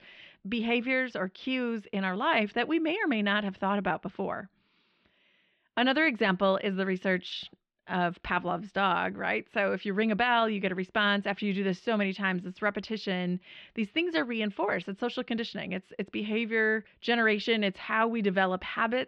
behaviors or cues in our life that we may or may not have thought about before. Another example is the research of Pavlov's dog, right? So if you ring a bell, you get a response. After you do this so many times, it's repetition. These things are reinforced. It's social conditioning. It's it's behavior generation. It's how we develop